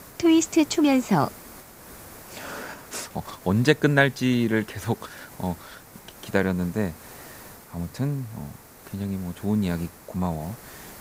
트위스트 추면서 어, 언제 끝날지를 계속 어, 기다렸는데 아무튼 어, 굉장히 뭐 좋은 이야기 고마워.